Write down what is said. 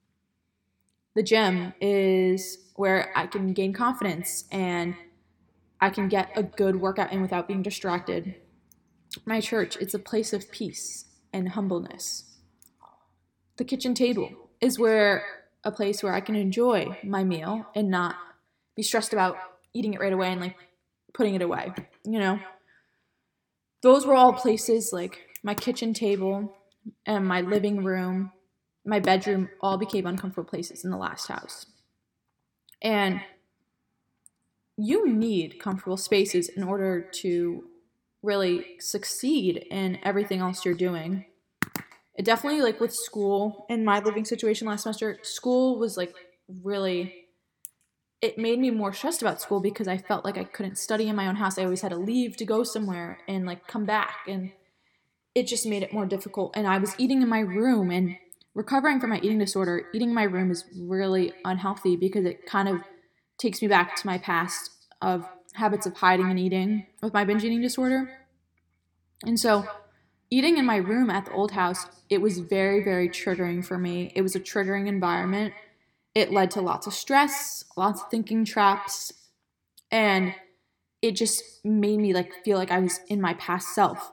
the gym is where i can gain confidence and I can get a good workout in without being distracted. My church, it's a place of peace and humbleness. The kitchen table is where a place where I can enjoy my meal and not be stressed about eating it right away and like putting it away, you know. Those were all places like my kitchen table and my living room, my bedroom all became uncomfortable places in the last house. And you need comfortable spaces in order to really succeed in everything else you're doing. It definitely, like with school and my living situation last semester, school was like really, it made me more stressed about school because I felt like I couldn't study in my own house. I always had to leave to go somewhere and like come back, and it just made it more difficult. And I was eating in my room and recovering from my eating disorder. Eating in my room is really unhealthy because it kind of takes me back to my past of habits of hiding and eating with my binge eating disorder. And so, eating in my room at the old house, it was very very triggering for me. It was a triggering environment. It led to lots of stress, lots of thinking traps, and it just made me like feel like I was in my past self